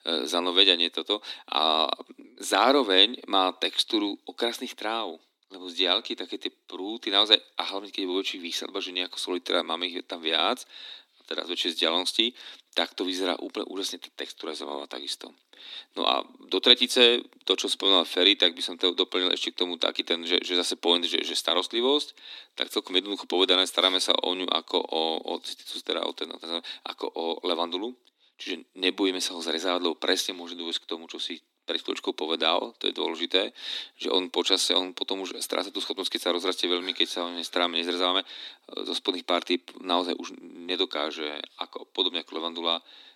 zanovať a nie toto a zároveň má texturu okrasných tráv. Lebo z také tie prúty naozaj, a hlavne keď je vo väčších výsadba, že nejako solí, máme ich tam viac, a teda z väčšej vzdialenosti, tak to vyzerá úplne úžasne, tá textúra je zaváva, takisto. No a do tretice, to čo spomínal Ferry, tak by som to doplnil ešte k tomu taký ten, že, že zase point, že, že starostlivosť, tak celkom jednoducho povedané, staráme sa o ňu ako o, o, o, o, o, ten, o, ten, o ten, ako o levandulu, čiže nebojíme sa ho zrezávať, lebo presne môže dôjsť k tomu, čo si pre povedal, to je dôležité, že on počas, on potom už stráca tú schopnosť, keď sa rozrastie veľmi, keď sa o mne zo spodných párty naozaj už nedokáže, ako, podobne ako Levandula,